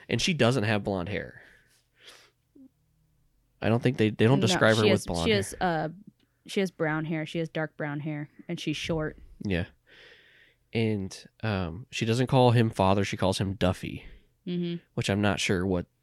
And she doesn't have blonde hair. I don't think they... They don't no, describe she her has, with blonde hair. uh, she has brown hair. She has dark brown hair. And she's short. Yeah. And um, she doesn't call him father. She calls him Duffy. hmm Which I'm not sure what